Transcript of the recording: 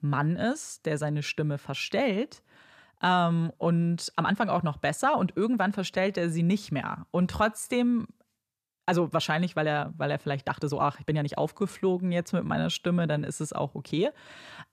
Mann ist, der seine Stimme verstellt. Ähm, und am Anfang auch noch besser. Und irgendwann verstellt er sie nicht mehr. Und trotzdem. Also, wahrscheinlich, weil er, weil er vielleicht dachte, so, ach, ich bin ja nicht aufgeflogen jetzt mit meiner Stimme, dann ist es auch okay.